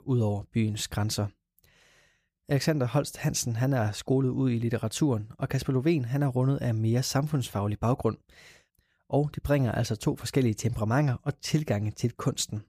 ud over byens grænser. Alexander Holst Hansen han er skolet ud i litteraturen, og Kasper Loven han er rundet af mere samfundsfaglig baggrund. Og de bringer altså to forskellige temperamenter og tilgange til kunsten.